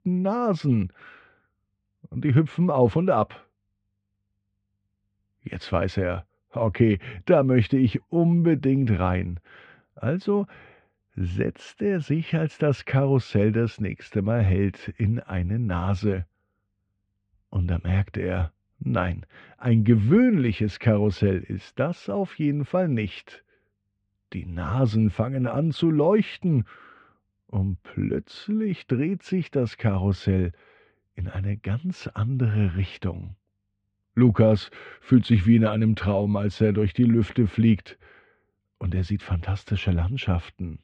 Nasen. Und die hüpfen auf und ab. Jetzt weiß er. Okay, da möchte ich unbedingt rein. Also setzt er sich, als das Karussell das nächste Mal hält, in eine Nase. Und da merkte er, nein, ein gewöhnliches Karussell ist das auf jeden Fall nicht. Die Nasen fangen an zu leuchten, und plötzlich dreht sich das Karussell in eine ganz andere Richtung. Lukas fühlt sich wie in einem Traum, als er durch die Lüfte fliegt, und er sieht fantastische Landschaften.